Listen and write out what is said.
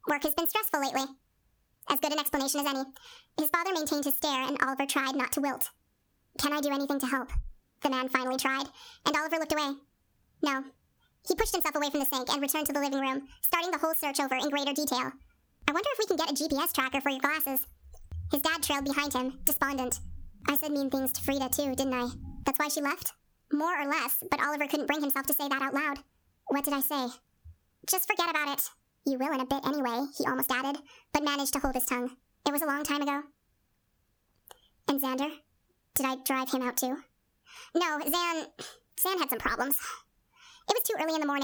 Work has been stressful lately. As good an explanation as any. His father maintained his stare, and Oliver tried not to wilt. Can I do anything to help? The man finally tried, and Oliver looked away. No. He pushed himself away from the sink and returned to the living room starting the whole search over in greater detail i wonder if we can get a gps tracker for your glasses his dad trailed behind him despondent i said mean things to frida too didn't i that's why she left more or less but oliver couldn't bring himself to say that out loud what did i say just forget about it you will in a bit anyway he almost added but managed to hold his tongue it was a long time ago. And Xander? Did I drive him out too? No, Xan. Xan had some problems. It was too early in the